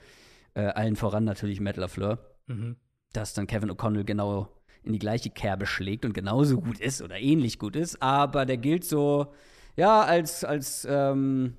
allen voran natürlich Matt Lafleur. Mm-hmm. Dass dann Kevin O'Connell genau in die gleiche Kerbe schlägt und genauso gut ist oder ähnlich gut ist. Aber der gilt so. Ja, als, als